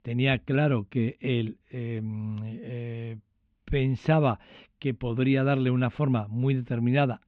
tenía claro que él eh, eh, pensaba que podría darle una forma muy determinada